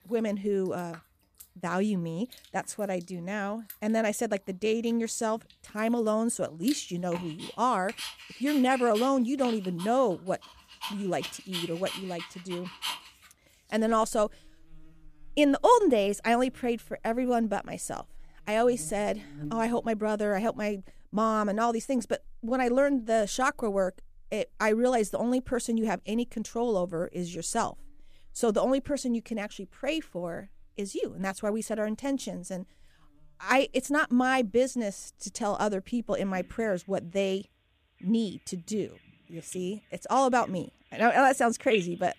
women who uh, value me. That's what I do now. And then I said, like, the dating yourself, time alone, so at least you know who you are. If you're never alone, you don't even know what you like to eat or what you like to do. And then also, in the olden days i only prayed for everyone but myself i always said oh i hope my brother i hope my mom and all these things but when i learned the chakra work it, i realized the only person you have any control over is yourself so the only person you can actually pray for is you and that's why we set our intentions and i it's not my business to tell other people in my prayers what they need to do you see it's all about me i know that sounds crazy but